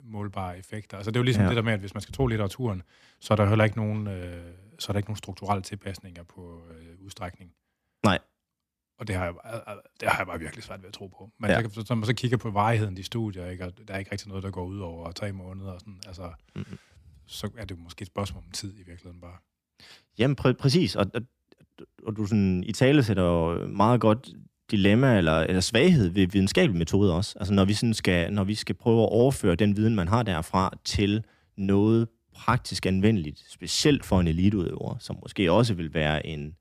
målbare effekter. Altså, det er jo ligesom ja. det der med, at hvis man skal tro litteraturen, så er der heller ikke nogen, øh, så er der ikke nogen strukturelle tilpasninger på øh, udstrækning. Nej. Og det har jeg bare, det har jeg bare virkelig svært ved at tro på. Men ja. så, så, man så kigger på vejheden i studier, ikke og der er ikke rigtig noget, der går ud over tre måneder og sådan, altså, mm-hmm. så er det jo måske et spørgsmål om tid i virkeligheden bare. Jamen pr- præcis. Og, og, og du sådan I tale sætter jo meget godt dilemma eller, eller svaghed ved videnskabelige metoder også. Altså når vi sådan skal, når vi skal prøve at overføre den viden, man har derfra til noget praktisk anvendeligt, specielt for en eliteudøver, som måske også vil være en